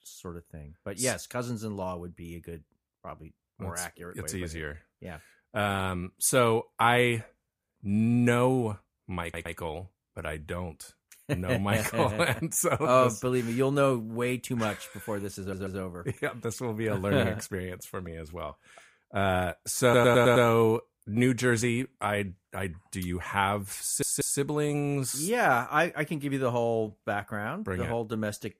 sort of thing. But yes, cousins in law would be a good probably more accurate it's way easier it. yeah um so i know michael but i don't know michael and so oh, this... believe me you'll know way too much before this is over yeah this will be a learning experience for me as well uh so new jersey i i do you have siblings yeah i i can give you the whole background Bring the it. whole domestic